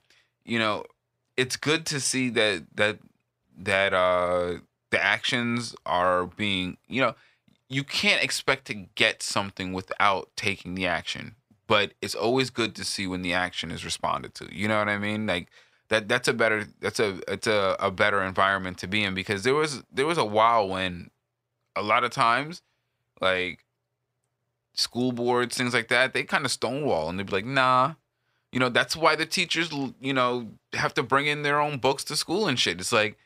you know, it's good to see that that that uh the actions are being you know, you can't expect to get something without taking the action. But it's always good to see when the action is responded to. You know what I mean? Like that that's a better that's a it's a, a better environment to be in because there was there was a while when a lot of times, like School boards, things like that, they kind of stonewall, and they'd be like, "Nah, you know." That's why the teachers, you know, have to bring in their own books to school and shit. It's like